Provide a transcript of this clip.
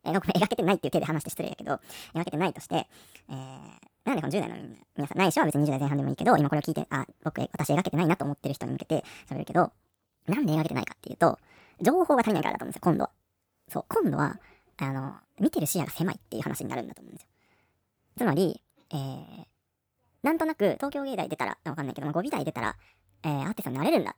ん、描けてないっていう手で話して失礼やけど、描けてないとして、えー、なんでこの10代のみんな皆さん、ないしは別に20代前半でもいいけど、今これを聞いて、あ、僕、私描けてないなと思ってる人に向けて喋るけど、なんで描けてないかっていうと、情報が足りないからだと思うんですよ、今度は。そう、今度は、あの、見てる視野が狭いっていう話になるんだと思うんですよ。つまり、えー、なんとなく東京芸大出たら、わかんないけども、語尾大出たら、えー、アーティストになれるんだ